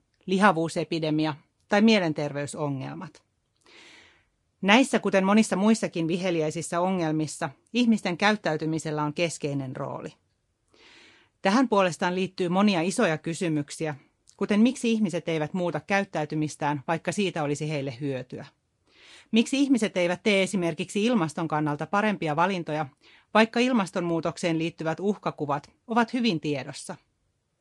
lihavuusepidemia tai mielenterveysongelmat. Näissä, kuten monissa muissakin viheliäisissä ongelmissa, ihmisten käyttäytymisellä on keskeinen rooli. Tähän puolestaan liittyy monia isoja kysymyksiä, kuten miksi ihmiset eivät muuta käyttäytymistään, vaikka siitä olisi heille hyötyä. Miksi ihmiset eivät tee esimerkiksi ilmaston kannalta parempia valintoja? vaikka ilmastonmuutokseen liittyvät uhkakuvat ovat hyvin tiedossa.